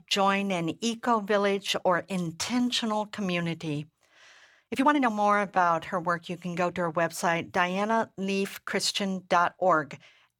join an ecovillage or intentional community if you want to know more about her work, you can go to her website, dianaleafchristian.org.